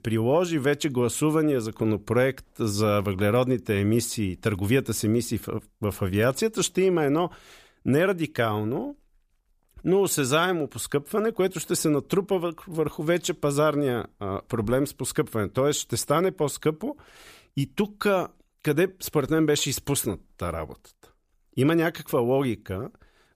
приложи вече гласувания законопроект за въглеродните емисии, търговията с емисии в авиацията, ще има едно нерадикално, но осезаемо поскъпване, което ще се натрупа върху вече пазарния проблем с поскъпване. Тоест ще стане по-скъпо и тук, къде според мен беше изпусната работа. Има някаква логика,